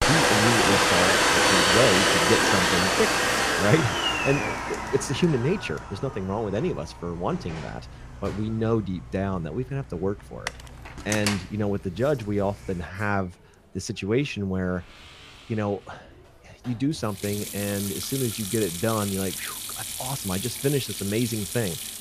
he immediately saw a, a way to get something quicker, right? And yeah. it's the human nature. There's nothing wrong with any of us for wanting that, but we know deep down that we're going to have to work for it. And you know, with the judge, we often have the situation where you know you do something and as soon as you get it done you're like that's awesome i just finished this amazing thing